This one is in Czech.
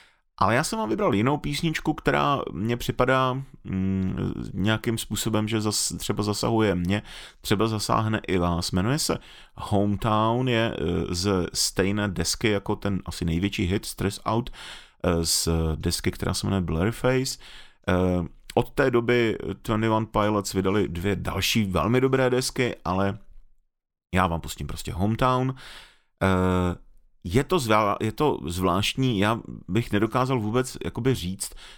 Ale já jsem vám vybral jinou písničku, která mě připadá m, nějakým způsobem, že zas, třeba zasahuje mě, třeba zasáhne i vás. Jmenuje se Hometown, je z stejné desky jako ten asi největší hit, Stress Out, z desky, která se jmenuje Blurryface. Od té doby 21 Pilots vydali dvě další velmi dobré desky, ale já vám pustím prostě Hometown. Je to, zvlá- je to zvláštní, já bych nedokázal vůbec jakoby říct,